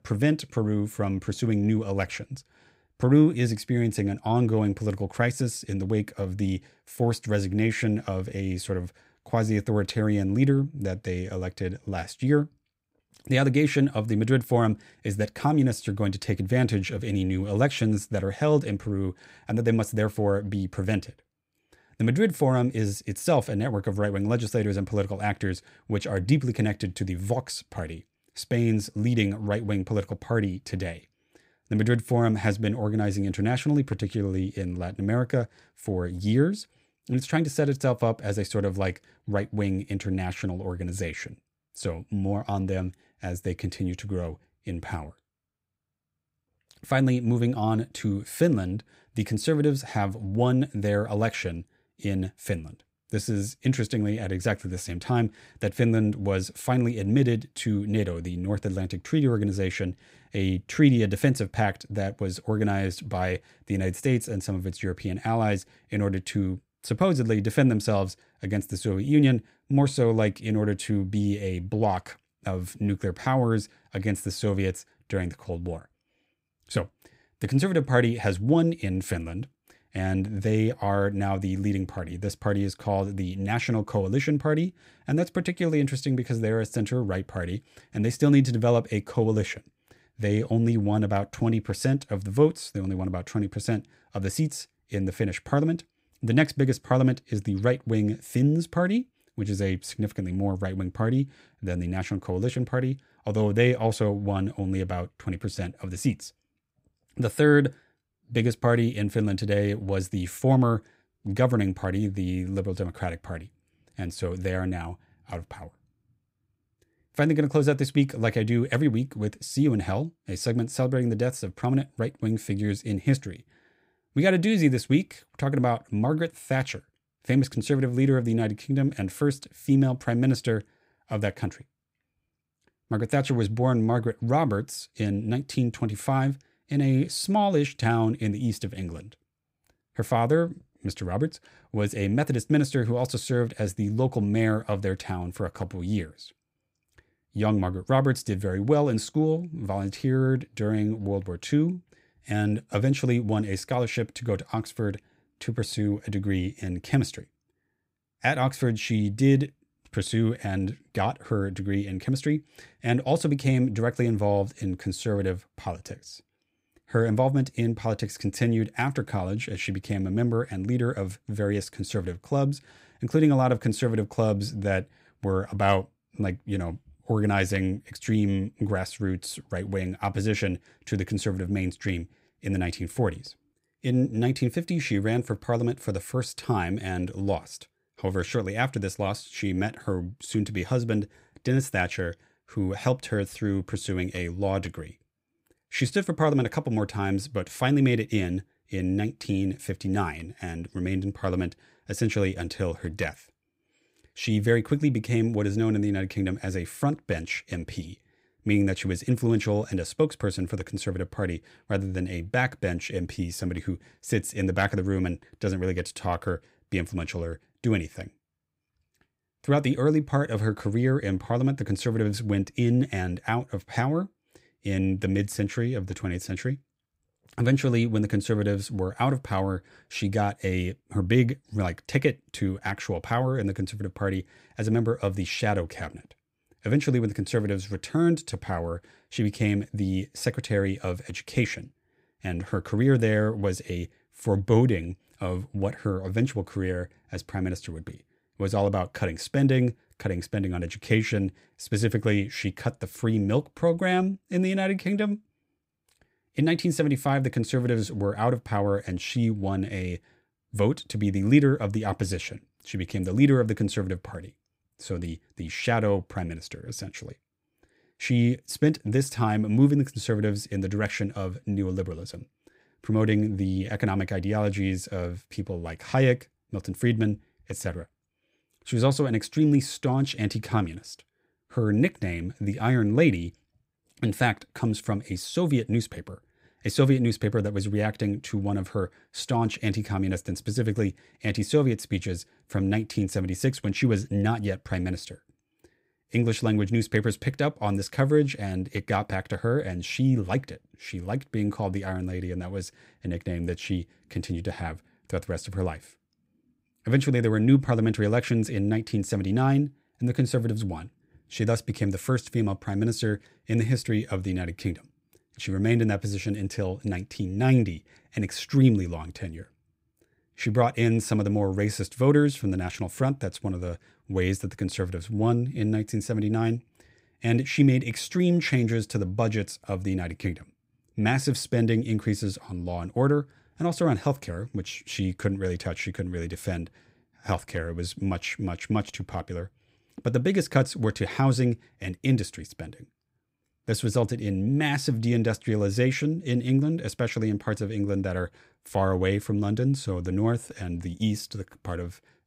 prevent Peru from pursuing new elections. Peru is experiencing an ongoing political crisis in the wake of the forced resignation of a sort of quasi authoritarian leader that they elected last year. The allegation of the Madrid Forum is that communists are going to take advantage of any new elections that are held in Peru and that they must therefore be prevented. The Madrid Forum is itself a network of right wing legislators and political actors which are deeply connected to the Vox Party, Spain's leading right wing political party today. The Madrid Forum has been organizing internationally, particularly in Latin America, for years, and it's trying to set itself up as a sort of like right wing international organization. So, more on them as they continue to grow in power. Finally, moving on to Finland, the conservatives have won their election in Finland. This is interestingly at exactly the same time that Finland was finally admitted to NATO, the North Atlantic Treaty Organization, a treaty, a defensive pact that was organized by the United States and some of its European allies in order to. Supposedly defend themselves against the Soviet Union, more so like in order to be a block of nuclear powers against the Soviets during the Cold War. So the Conservative Party has won in Finland, and they are now the leading party. This party is called the National Coalition Party, and that's particularly interesting because they're a center right party, and they still need to develop a coalition. They only won about 20% of the votes, they only won about 20% of the seats in the Finnish parliament. The next biggest parliament is the right wing Finns Party, which is a significantly more right wing party than the National Coalition Party, although they also won only about 20% of the seats. The third biggest party in Finland today was the former governing party, the Liberal Democratic Party, and so they are now out of power. Finally, going to close out this week, like I do every week, with See You in Hell, a segment celebrating the deaths of prominent right wing figures in history. We got a doozy this week. We're talking about Margaret Thatcher, famous conservative leader of the United Kingdom and first female prime minister of that country. Margaret Thatcher was born Margaret Roberts in 1925 in a smallish town in the east of England. Her father, Mr. Roberts, was a Methodist minister who also served as the local mayor of their town for a couple of years. Young Margaret Roberts did very well in school, volunteered during World War II, and eventually won a scholarship to go to oxford to pursue a degree in chemistry at oxford she did pursue and got her degree in chemistry and also became directly involved in conservative politics her involvement in politics continued after college as she became a member and leader of various conservative clubs including a lot of conservative clubs that were about like you know Organizing extreme grassroots right wing opposition to the conservative mainstream in the 1940s. In 1950, she ran for parliament for the first time and lost. However, shortly after this loss, she met her soon to be husband, Dennis Thatcher, who helped her through pursuing a law degree. She stood for parliament a couple more times, but finally made it in in 1959 and remained in parliament essentially until her death she very quickly became what is known in the united kingdom as a front bench mp meaning that she was influential and a spokesperson for the conservative party rather than a backbench mp somebody who sits in the back of the room and doesn't really get to talk or be influential or do anything throughout the early part of her career in parliament the conservatives went in and out of power in the mid century of the 20th century Eventually when the conservatives were out of power she got a her big like ticket to actual power in the conservative party as a member of the shadow cabinet. Eventually when the conservatives returned to power she became the secretary of education and her career there was a foreboding of what her eventual career as prime minister would be. It was all about cutting spending, cutting spending on education. Specifically, she cut the free milk program in the United Kingdom. In 1975, the conservatives were out of power, and she won a vote to be the leader of the opposition. She became the leader of the conservative party, so the, the shadow prime minister, essentially. She spent this time moving the conservatives in the direction of neoliberalism, promoting the economic ideologies of people like Hayek, Milton Friedman, etc. She was also an extremely staunch anti communist. Her nickname, the Iron Lady, in fact comes from a soviet newspaper a soviet newspaper that was reacting to one of her staunch anti-communist and specifically anti-soviet speeches from 1976 when she was not yet prime minister english language newspapers picked up on this coverage and it got back to her and she liked it she liked being called the iron lady and that was a nickname that she continued to have throughout the rest of her life eventually there were new parliamentary elections in 1979 and the conservatives won she thus became the first female prime minister in the history of the united kingdom she remained in that position until 1990 an extremely long tenure she brought in some of the more racist voters from the national front that's one of the ways that the conservatives won in 1979 and she made extreme changes to the budgets of the united kingdom massive spending increases on law and order and also on health care which she couldn't really touch she couldn't really defend healthcare; it was much much much too popular but the biggest cuts were to housing and industry spending. This resulted in massive deindustrialization in England, especially in parts of England that are far away from London, so the north and the east, the part of